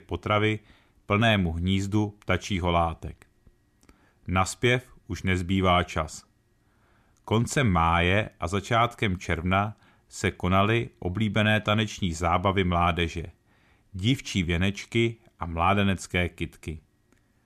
potravy plnému hnízdu ptačího látek. Na zpěv už nezbývá čas. Koncem máje a začátkem června se konaly oblíbené taneční zábavy mládeže, dívčí věnečky a mládenecké kitky.